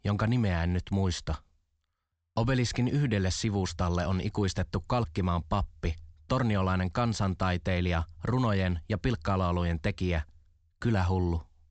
jonka nimeä en nyt muista. Obeliskin yhdelle sivustalle on ikuistettu kalkkimaan pappi, torniolainen kansantaiteilija, runojen ja pilkkaalaalujen tekijä, kylähullu.